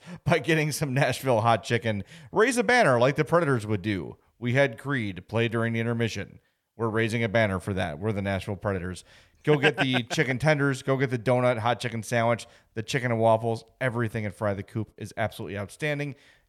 by getting some Nashville hot chicken. Raise a banner like the predators would do. We had Creed play during the intermission. We're raising a banner for that. We're the Nashville Predators. Go get the chicken tenders. Go get the donut, hot chicken sandwich, the chicken and waffles. Everything at Fry the Coop is absolutely outstanding.